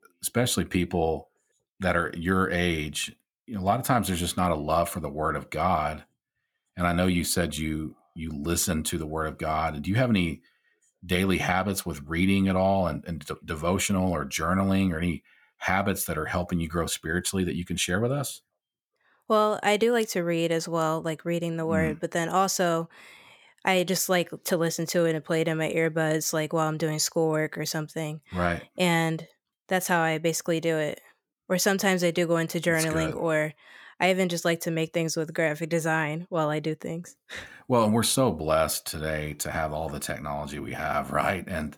especially people that are your age, you know, a lot of times there's just not a love for the Word of God. And I know you said you. You listen to the word of God. And do you have any daily habits with reading at all and, and d- devotional or journaling or any habits that are helping you grow spiritually that you can share with us? Well, I do like to read as well, like reading the word. Mm. But then also, I just like to listen to it and play it in my earbuds, like while I'm doing schoolwork or something. Right. And that's how I basically do it or sometimes i do go into journaling or i even just like to make things with graphic design while i do things well and we're so blessed today to have all the technology we have right and